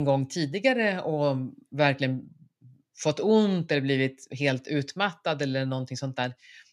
gång tidigare och verkligen fått ont eller blivit helt utmattad eller någonting sånt där,